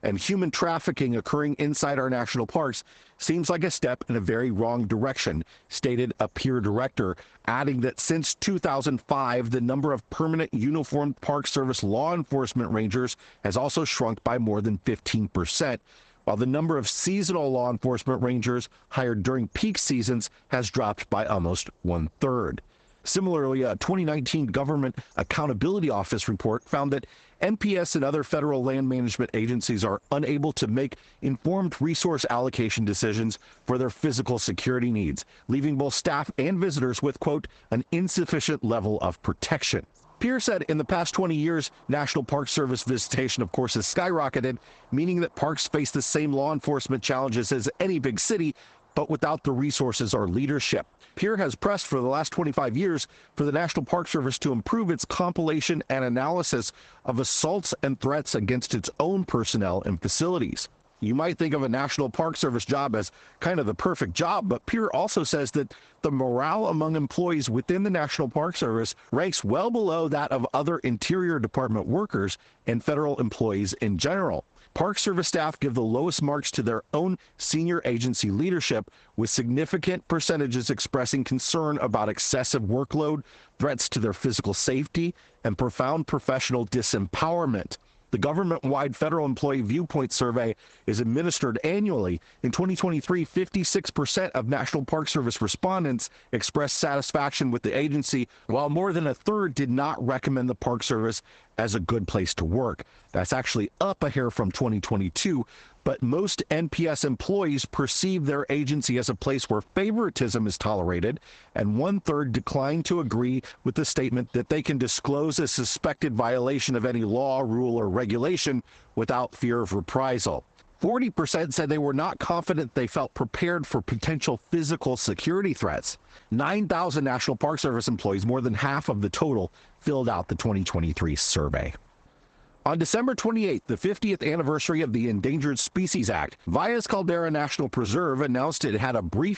and human trafficking occurring inside our national parks. Seems like a step in a very wrong direction, stated a peer director, adding that since 2005, the number of permanent uniformed Park Service law enforcement rangers has also shrunk by more than 15%, while the number of seasonal law enforcement rangers hired during peak seasons has dropped by almost one third. Similarly, a 2019 Government Accountability Office report found that NPS and other federal land management agencies are unable to make informed resource allocation decisions for their physical security needs, leaving both staff and visitors with, quote, an insufficient level of protection. Peer said, in the past 20 years, National Park Service visitation, of course, has skyrocketed, meaning that parks face the same law enforcement challenges as any big city, but without the resources or leadership. Peer has pressed for the last 25 years for the National Park Service to improve its compilation and analysis. Of assaults and threats against its own personnel and facilities. You might think of a National Park Service job as kind of the perfect job, but Peer also says that the morale among employees within the National Park Service ranks well below that of other Interior Department workers and federal employees in general. Park Service staff give the lowest marks to their own senior agency leadership, with significant percentages expressing concern about excessive workload, threats to their physical safety. And profound professional disempowerment. The government wide federal employee viewpoint survey is administered annually. In 2023, 56% of National Park Service respondents expressed satisfaction with the agency, while more than a third did not recommend the Park Service as a good place to work. That's actually up a hair from 2022, but most NPS employees perceive their agency as a place where favoritism is tolerated. And one third declined to agree with the statement that they can disclose a suspected violation of any law, rule, or regulation without fear of reprisal. 40% said they were not confident they felt prepared for potential physical security threats. 9,000 National Park Service employees, more than half of the total, filled out the 2023 survey. On December 28th, the 50th anniversary of the Endangered Species Act, Valles Caldera National Preserve announced it had a